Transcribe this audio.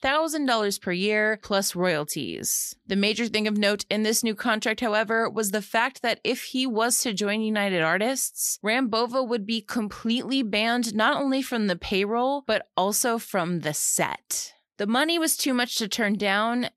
per year plus royalties. The major thing of note in this new contract, however, was the fact that if he was to join United Artists, Rambova would be completely banned not only from the payroll, but also from the set the money was too much to turn down